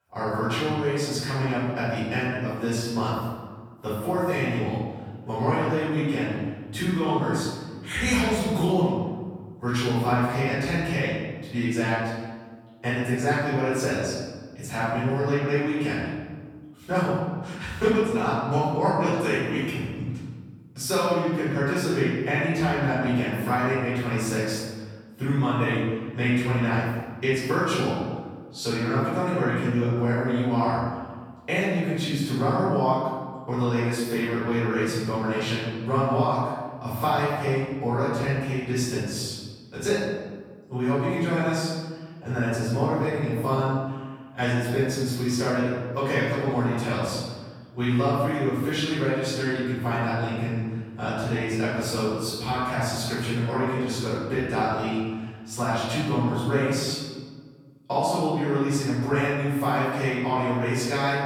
Our virtual race is coming up at the end of this month, the fourth annual Memorial Day weekend. Two Gomers, hey, how's it going? Virtual 5K and 10K to be exact. And it's exactly what it says it's happening over Labor Day weekend. No, no, it's not Memorial Day weekend. So, you can participate anytime that weekend, Friday, May 26th through Monday, May 29th. It's virtual, so you don't have to go anywhere. You can do it wherever you are. And you can choose to run or walk, or the latest favorite way to race in Gomer Nation run, walk, a 5K or a 10K distance. That's it. We hope you can join us, and then it's as motivating and fun as it's been since we started. Okay, a couple more details. We'd love for you to officially register. You can find that link in uh, today's episode's podcast description, or you can just go to bit.ly/slash two-gomers race. Also, we'll be releasing a brand new 5K audio race guide